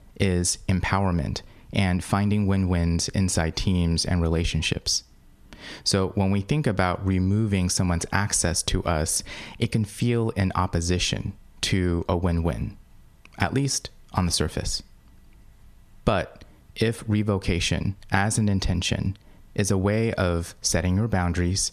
is empowerment. And finding win wins inside teams and relationships. So, when we think about removing someone's access to us, it can feel in opposition to a win win, at least on the surface. But if revocation as an intention is a way of setting your boundaries,